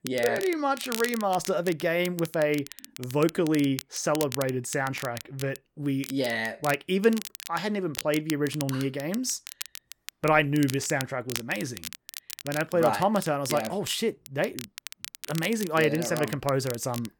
yeah. pretty much a remaster of a game with a vocally celebrated soundtrack that we yeah like. Even I hadn't even played the original near games, but I knew this soundtrack was amazing. When I played right. Automata, and I was yeah. like, oh shit, they. Amazing! Yeah, oh, yeah, I didn't say a composer. It's um,